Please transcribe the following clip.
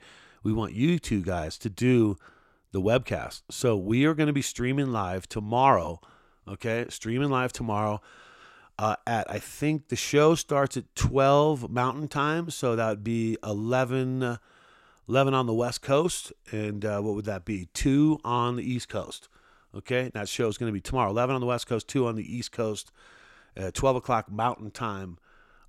we want you two guys to do the webcast so we are going to be streaming live tomorrow Okay, streaming live tomorrow uh, at, I think the show starts at 12 Mountain Time. So that would be 11 uh, eleven on the West Coast. And uh, what would that be? 2 on the East Coast. Okay, and that show is going to be tomorrow. 11 on the West Coast, 2 on the East Coast, uh, 12 o'clock Mountain Time